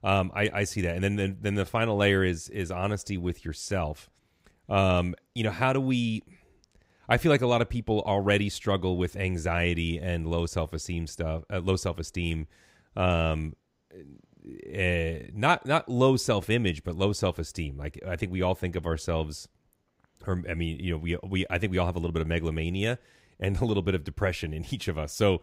I, I see that and then the, then the final layer is is honesty with yourself um, you know how do we i feel like a lot of people already struggle with anxiety and low self-esteem stuff uh, low self-esteem um, uh, not not low self image, but low self esteem. Like I think we all think of ourselves. Or I mean, you know, we we I think we all have a little bit of megalomania and a little bit of depression in each of us. So,